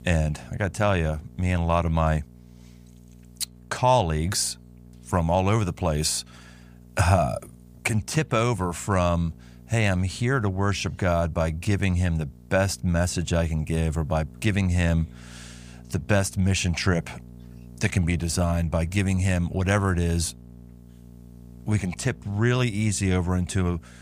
and i got to tell you me and a lot of my colleagues from all over the place uh, can tip over from hey, i'm here to worship god by giving him the best message i can give or by giving him the best mission trip that can be designed by giving him whatever it is we can tip really easy over into